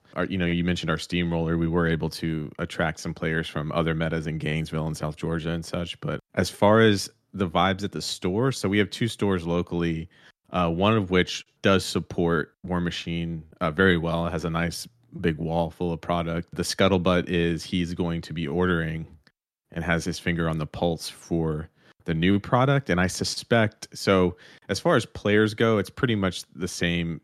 our, you know. You mentioned our steamroller. We were able to attract some players from other metas in Gainesville and South Georgia and such. But as far as the vibes at the store, so we have two stores locally, uh, one of which does support War Machine uh, very well. It has a nice big wall full of product. The Scuttlebutt is he's going to be ordering and has his finger on the pulse for the new product. And I suspect so. As far as players go, it's pretty much the same